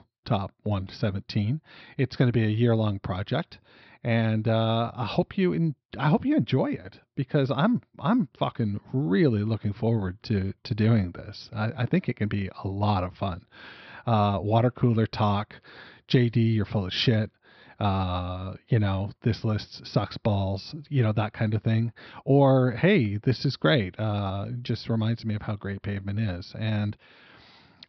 top 1 to 17 it's going to be a year long project and uh I hope you in I hope you enjoy it because I'm I'm fucking really looking forward to to doing this. I, I think it can be a lot of fun. Uh, water cooler talk, JD, you're full of shit. Uh you know, this list sucks balls, you know, that kind of thing. Or hey, this is great. Uh just reminds me of how great pavement is. And